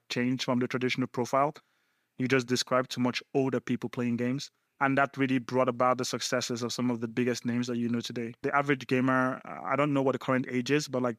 changed from the traditional profile. You just described to much older people playing games. And that really brought about the successes of some of the biggest names that you know today. The average gamer, I don't know what the current age is, but